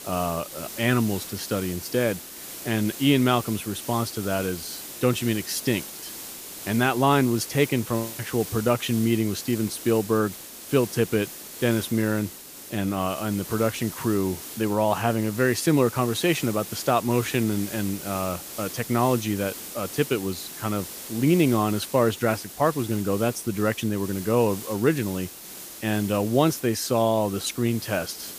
uh, animals to study instead and ian malcolm's response to that is don't you mean extinct and that line was taken from an actual production meeting with steven spielberg phil tippett dennis muren and, uh, and the production crew, they were all having a very similar conversation about the stop motion and, and uh, uh, technology that uh, Tippett was kind of leaning on as far as Jurassic Park was going to go. That's the direction they were going to go originally. And uh, once they saw the screen test uh,